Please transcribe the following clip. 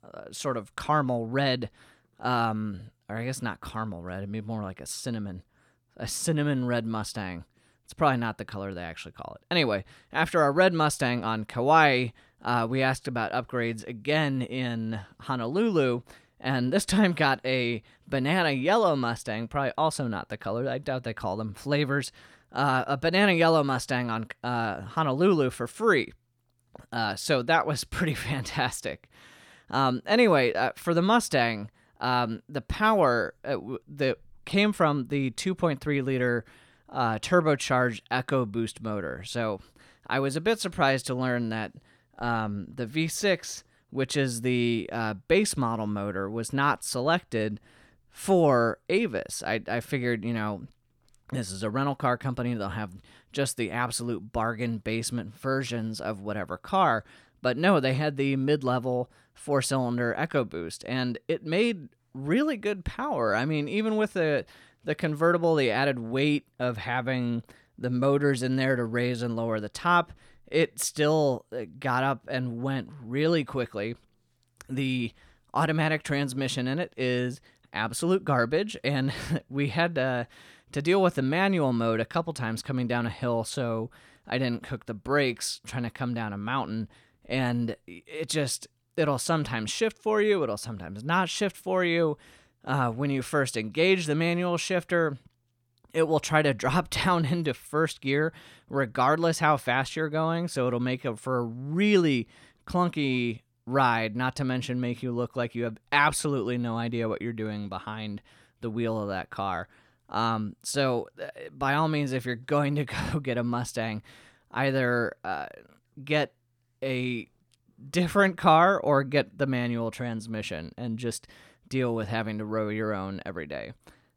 sort of caramel red, um, or I guess not caramel red, it'd be mean more like a cinnamon, a cinnamon red Mustang. It's probably not the color they actually call it. Anyway, after our red Mustang on Kauai, uh, we asked about upgrades again in Honolulu, and this time got a banana yellow Mustang, probably also not the color, I doubt they call them flavors, uh, a banana yellow Mustang on uh, Honolulu for free. Uh, so that was pretty fantastic. Um, anyway, uh, for the Mustang, um, the power uh, that came from the 2.3 liter uh turbocharged Echo Boost motor. So I was a bit surprised to learn that um, the V6, which is the uh base model motor, was not selected for Avis. I, I figured, you know. This is a rental car company. They'll have just the absolute bargain basement versions of whatever car. But no, they had the mid level four cylinder Echo Boost and it made really good power. I mean, even with the the convertible, the added weight of having the motors in there to raise and lower the top, it still got up and went really quickly. The automatic transmission in it is absolute garbage. And we had to. To deal with the manual mode a couple times coming down a hill, so I didn't cook the brakes trying to come down a mountain. And it just, it'll sometimes shift for you, it'll sometimes not shift for you. Uh, when you first engage the manual shifter, it will try to drop down into first gear regardless how fast you're going. So it'll make up it for a really clunky ride, not to mention make you look like you have absolutely no idea what you're doing behind the wheel of that car. Um, so, by all means, if you're going to go get a Mustang, either uh, get a different car or get the manual transmission and just deal with having to row your own every day.